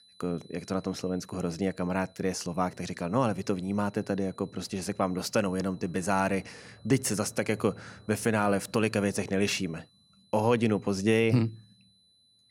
jako, jak to na tom Slovensku hrozně a kamarád, který je Slovák, tak říkal, no ale vy to vnímáte tady, jako prostě, že se k vám dostanou jenom ty bizáry, teď se zas tak jako ve finále v tolika věcech nelišíme. O hodinu později,